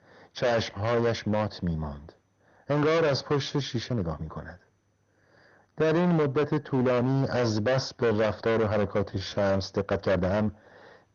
چشمهایش مات می ماند انگار از پشت شیشه نگاه می کند در این مدت طولانی از بس به رفتار و حرکات شمس دقت کرده